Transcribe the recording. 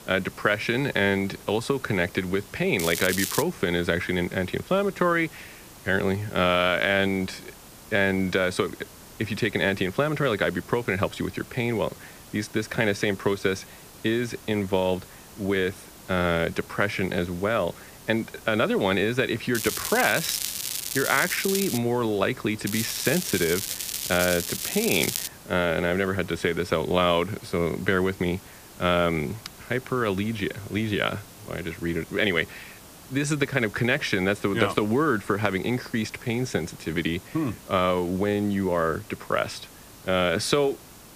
Uh, depression, and also connected with pain. Like ibuprofen is actually an anti-inflammatory, apparently. Uh, and and uh, so, if you take an anti-inflammatory like ibuprofen, it helps you with your pain. Well, these this kind of same process is involved with uh, depression as well. And another one is that if you're depressed, you're actually more likely to be sensitive uh, to pain. Uh, and I've never had to say this out loud, so bear with me. Um, Hyperalgesia. Well, I just read it anyway. This is the kind of connection. That's the yeah. that's the word for having increased pain sensitivity hmm. uh, when you are depressed. Uh, so